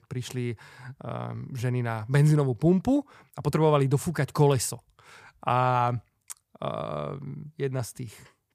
prišli uh, ženy na benzinovú pumpu a potrebovali dofúkať koleso. A uh, jedna z tých